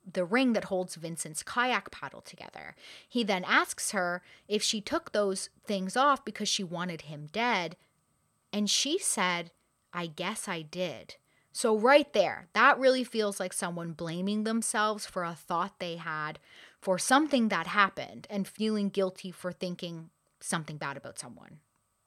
the ring that holds Vincent's kayak paddle together. He then asks her if she took those things off because she wanted him dead. And she said, I guess I did. So, right there, that really feels like someone blaming themselves for a thought they had for something that happened and feeling guilty for thinking something bad about someone.